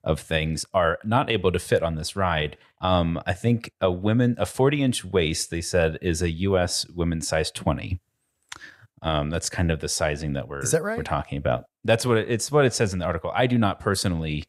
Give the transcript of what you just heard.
of things are not able to fit on this ride. Um, I think a women a forty inch waist they said is a U.S. women's size twenty. Um, that's kind of the sizing that we're is that right? we're talking about. That's what it, it's what it says in the article. I do not personally